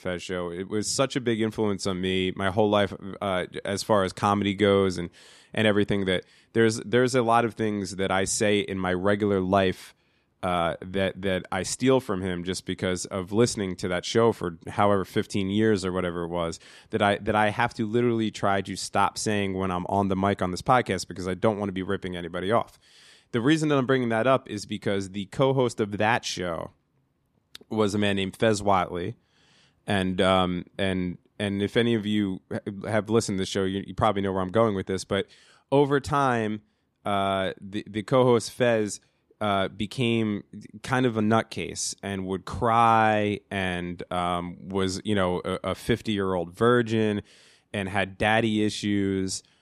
fez show it was such a big influence on me my whole life uh, as far as comedy goes and, and everything that there's, there's a lot of things that i say in my regular life uh, that that I steal from him just because of listening to that show for however 15 years or whatever it was that I that I have to literally try to stop saying when I'm on the mic on this podcast because I don't want to be ripping anybody off. The reason that I'm bringing that up is because the co-host of that show was a man named Fez Watley, and um and and if any of you have listened to the show, you, you probably know where I'm going with this. But over time, uh the the co-host Fez. Uh, became kind of a nutcase and would cry and um, was you know a 50 year old virgin and had daddy issues